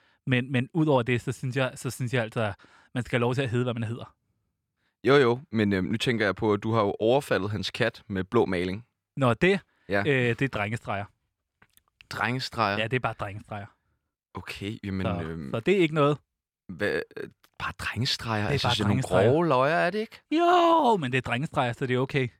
Men, men ud over det, så synes jeg så synes jeg altså, at man skal have lov til at hedde, hvad man hedder. Jo jo, men øh, nu tænker jeg på, at du har jo overfaldet hans kat med blå maling. Nå, det, ja. øh, det er drengestreger. Drengestreger? Ja, det er bare drengestreger. Okay, jamen... Så, øh, så det er ikke noget. Hva', bare drengestreger? Det er jeg bare drengestreger. Nogle løjer, er det ikke? Jo, men det er drengestreger, så det er okay